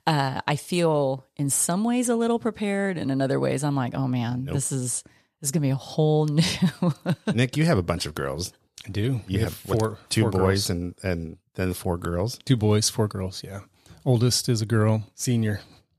I feel in some ways a little prepared, and in other ways, I'm like, oh man, nope. this is this is going to be a whole new. Nick, you have a bunch of girls. I do. You have, have four, what, two four boys, and, and then four girls. Two boys, four girls. Yeah. Oldest is a girl, senior.